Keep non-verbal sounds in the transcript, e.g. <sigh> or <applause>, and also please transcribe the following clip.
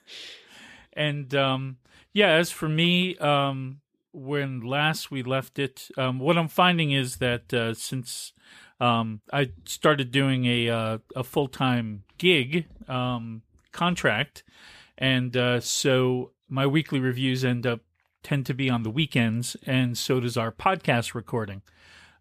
<laughs> and um yeah as for me um when last we left it um what i'm finding is that uh since um i started doing a uh a full-time gig um contract and uh, so my weekly reviews end up tend to be on the weekends, and so does our podcast recording.